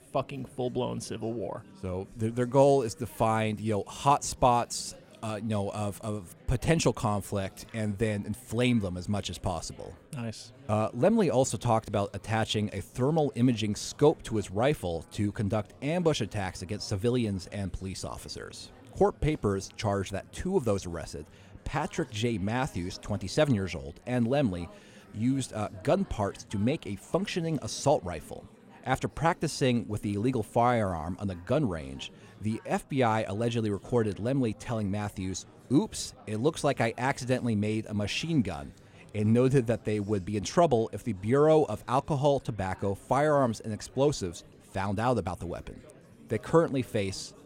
fucking full blown civil war. So their goal is to find, you know, hot spots. Uh, you know of, of potential conflict and then inflame them as much as possible nice uh, lemley also talked about attaching a thermal imaging scope to his rifle to conduct ambush attacks against civilians and police officers court papers charge that two of those arrested patrick j matthews 27 years old and lemley used uh, gun parts to make a functioning assault rifle after practicing with the illegal firearm on the gun range, the FBI allegedly recorded Lemley telling Matthews, Oops, it looks like I accidentally made a machine gun, and noted that they would be in trouble if the Bureau of Alcohol, Tobacco, Firearms, and Explosives found out about the weapon. They currently face